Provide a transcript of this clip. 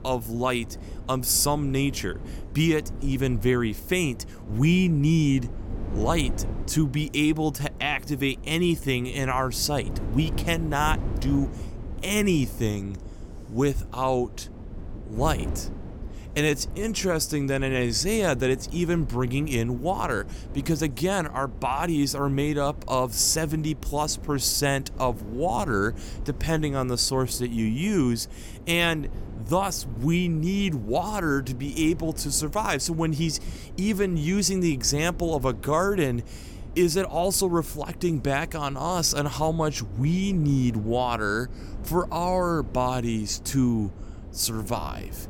of light of some nature, be it even very faint. We need light to be able to activate anything in our sight. We cannot do anything. Without light, and it's interesting that in Isaiah that it's even bringing in water because, again, our bodies are made up of 70 plus percent of water, depending on the source that you use, and thus we need water to be able to survive. So, when he's even using the example of a garden is it also reflecting back on us on how much we need water for our bodies to survive